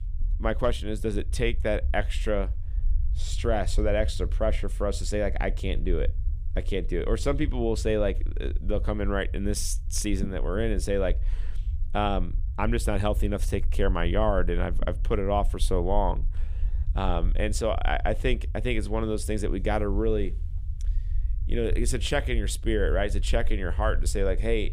My question is, does it take that extra stress or that extra pressure for us to say like, I can't do it? I can't do it. Or some people will say, like they'll come in right in this season that we're in and say, like, um, I'm just not healthy enough to take care of my yard, and I've, I've put it off for so long. Um, and so I, I think I think it's one of those things that we got to really, you know, it's a check in your spirit, right? It's a check in your heart to say, like, hey,